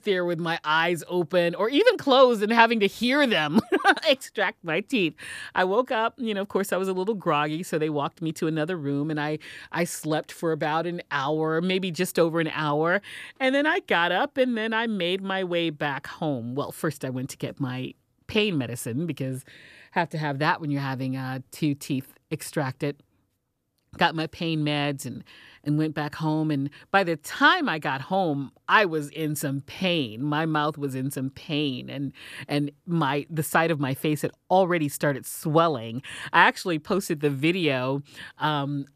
there with my eyes open or even closed and having to hear them extract my teeth. I woke up, you know, of course I was a little groggy, so they walked me to another room and I I slept for about an hour, maybe just over an hour. And then I got up and then I made my way back home. Well, for I went to get my pain medicine because I have to have that when you're having uh, two teeth extracted. Got my pain meds and and went back home, and by the time I got home, I was in some pain. My mouth was in some pain, and and my the side of my face had already started swelling. I actually posted the video um,